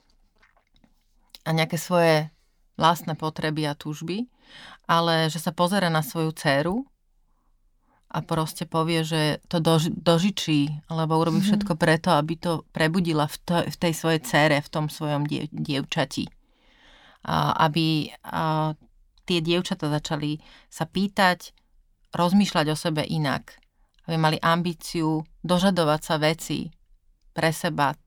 a nejaké svoje vlastné potreby a túžby, ale že sa pozera na svoju dceru a proste povie, že to dožičí alebo urobí uh-huh. všetko preto, aby to prebudila v tej svojej cére, v tom svojom dievčati. Aby tie dievčata začali sa pýtať rozmýšľať o sebe inak, aby mali ambíciu dožadovať sa veci pre seba